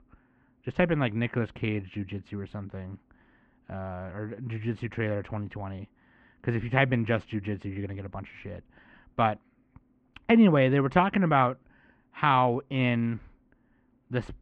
Just type in, like, Nicholas Cage Jiu Jitsu or something. Uh, or Jiu Jitsu trailer 2020. Because if you type in just Jiu you're going to get a bunch of shit. But anyway, they were talking about how in the,